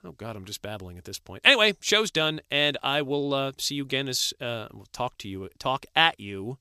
uh, oh, god, i'm just babbling at this point. anyway, show's done and i will uh, see you again as uh, we'll talk to you, talk at you